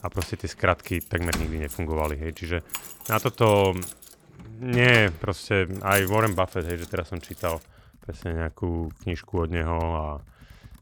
a proste tie skratky takmer nikdy nefungovali. Hej, čiže na toto nie, proste aj Warren Buffett, hej, že teraz som čítal presne nejakú knižku od neho a